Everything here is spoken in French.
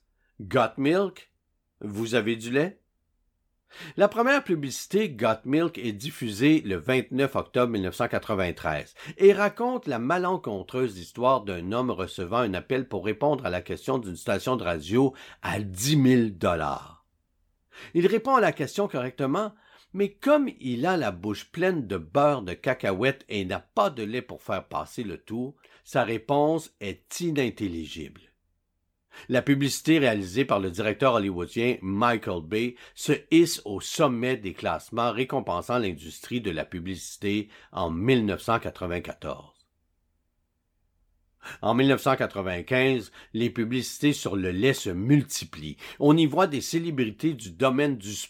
"Got milk? Vous avez du lait?" La première publicité "Got milk?" est diffusée le 29 octobre 1993 et raconte la malencontreuse histoire d'un homme recevant un appel pour répondre à la question d'une station de radio à 10 000 dollars. Il répond à la question correctement. Mais comme il a la bouche pleine de beurre de cacahuète et n'a pas de lait pour faire passer le tout, sa réponse est inintelligible. La publicité réalisée par le directeur hollywoodien Michael Bay se hisse au sommet des classements, récompensant l'industrie de la publicité en 1994. En 1995, les publicités sur le lait se multiplient. On y voit des célébrités du domaine du